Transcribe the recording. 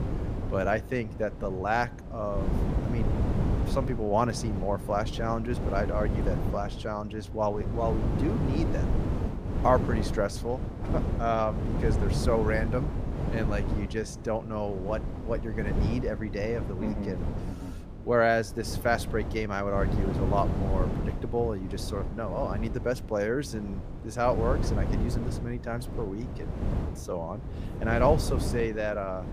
but i think that the lack of i mean some people want to see more flash challenges, but I'd argue that flash challenges while we while we do need them, are pretty stressful um, because they're so random and like you just don't know what what you're gonna need every day of the week. Mm-hmm. and mm-hmm. whereas this fast break game, I would argue is a lot more predictable and you just sort of know, oh, I need the best players, and this is how it works, and I can use them this many times per week and and so on. And I'd also say that uh